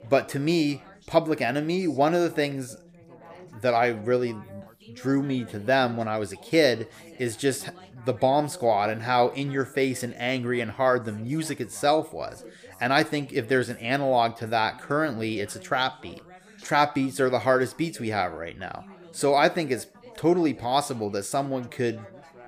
But to me, Public Enemy, one of the things that I really drew me to them when I was a kid is just the bomb squad and how in your face and angry and hard the music itself was. And I think if there's an analog to that currently, it's a trap beat. Trap beats are the hardest beats we have right now. So I think it's totally possible that someone could